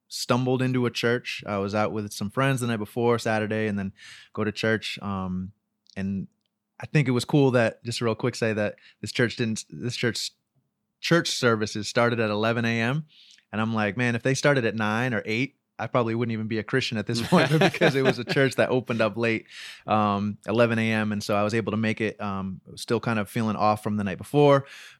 stumbled into a church. I was out with some friends the night before Saturday, and then go to church. Um, and I think it was cool that just real quick say that this church didn't. This church church services started at 11 a.m. And I'm like, man, if they started at nine or eight i probably wouldn't even be a christian at this point because it was a church that opened up late um, 11 a.m. and so i was able to make it um, still kind of feeling off from the night before